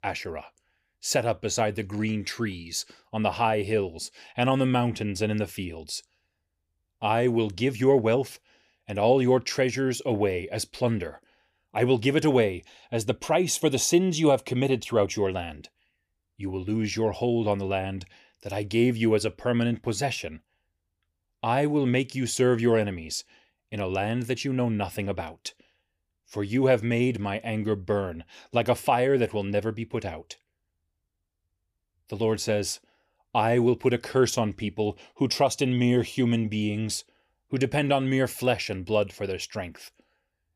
Asherah, set up beside the green trees on the high hills and on the mountains and in the fields. I will give your wealth and all your treasures away as plunder. I will give it away as the price for the sins you have committed throughout your land. You will lose your hold on the land. That I gave you as a permanent possession. I will make you serve your enemies in a land that you know nothing about, for you have made my anger burn like a fire that will never be put out. The Lord says, I will put a curse on people who trust in mere human beings, who depend on mere flesh and blood for their strength,